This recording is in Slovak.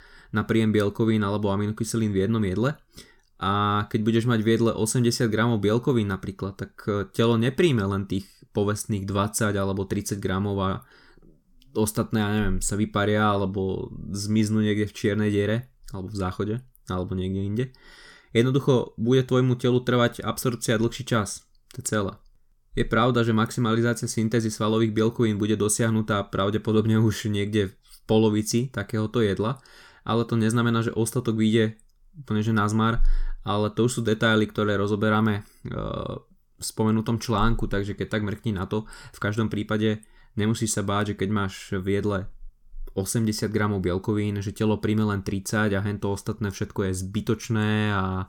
na príjem bielkovín alebo aminokyselín v jednom jedle a keď budeš mať v jedle 80 gramov bielkovín napríklad, tak telo nepríjme len tých povestných 20 alebo 30 gramov a ostatné, ja neviem, sa vyparia alebo zmiznú niekde v čiernej diere alebo v záchode alebo niekde inde. Jednoducho bude tvojmu telu trvať absorpcia dlhší čas. To je celá. Je pravda, že maximalizácia syntézy svalových bielkovín bude dosiahnutá pravdepodobne už niekde v polovici takéhoto jedla, ale to neznamená, že ostatok vyjde úplne že na zmar ale to už sú detaily, ktoré rozoberáme e, v spomenutom článku. Takže keď tak mrkni na to, v každom prípade nemusíš sa báť, že keď máš v jedle 80 gramov bielkovín, že telo príjme len 30 a hen to ostatné všetko je zbytočné a,